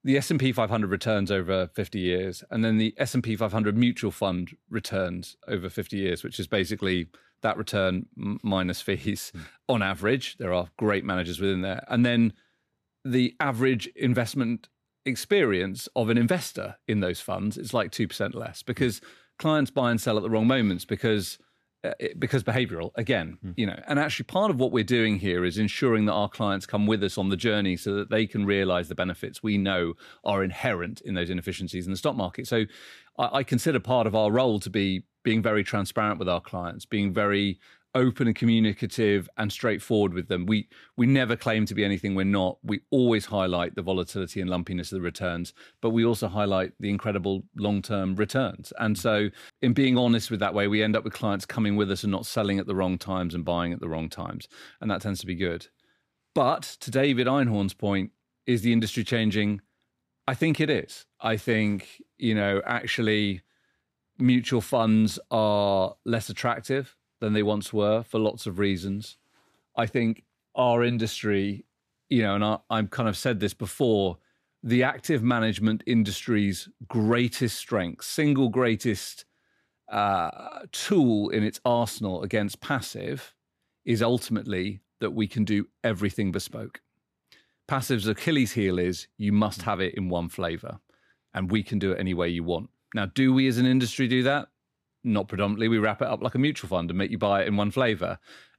the s&p 500 returns over 50 years and then the s&p 500 mutual fund returns over 50 years which is basically that return m- minus fees on average there are great managers within there and then the average investment experience of an investor in those funds is like 2% less because clients buy and sell at the wrong moments because because behavioral, again, you know, and actually, part of what we're doing here is ensuring that our clients come with us on the journey so that they can realize the benefits we know are inherent in those inefficiencies in the stock market. So, I consider part of our role to be being very transparent with our clients, being very open and communicative and straightforward with them we we never claim to be anything we're not we always highlight the volatility and lumpiness of the returns but we also highlight the incredible long-term returns and so in being honest with that way we end up with clients coming with us and not selling at the wrong times and buying at the wrong times and that tends to be good but to david einhorn's point is the industry changing i think it is i think you know actually mutual funds are less attractive than they once were for lots of reasons. I think our industry, you know, and I've kind of said this before the active management industry's greatest strength, single greatest uh, tool in its arsenal against passive is ultimately that we can do everything bespoke. Passive's Achilles heel is you must have it in one flavor and we can do it any way you want. Now, do we as an industry do that? Not predominantly, we wrap it up like a mutual fund and make you buy it in one flavor.